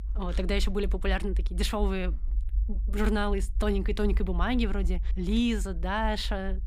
Вот, тогда еще были популярны такие дешевые журналы из тоненькой-тоненькой бумаги, вроде Лиза, Даша,